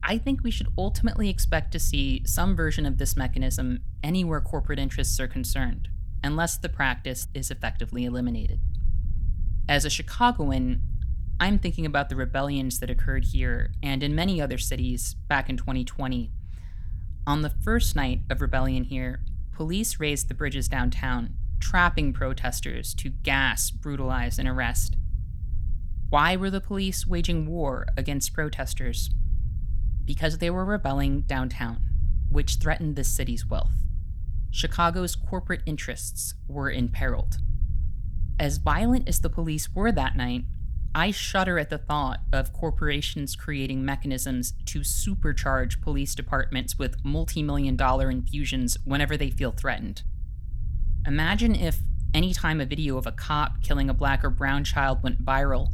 I think we should ultimately expect to see some version of this mechanism anywhere corporate interests are concerned. Unless the practice is effectively eliminated. As a Chicagoan, I'm thinking about the rebellions that occurred here and in many other cities back in 2020. On the first night of rebellion here, police raised the bridges downtown, trapping protesters to gas, brutalize, and arrest. Why were the police waging war against protesters? Because they were rebelling downtown, which threatened the city's wealth. Chicago's corporate interests were imperiled. As violent as the police were that night, I shudder at the thought of corporations creating mechanisms to supercharge police departments with multi million dollar infusions whenever they feel threatened. Imagine if any time a video of a cop killing a black or brown child went viral,